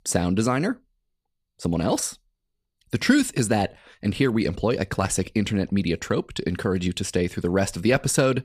sound designer? Someone else? The truth is that, and here we employ a classic internet media trope to encourage you to stay through the rest of the episode.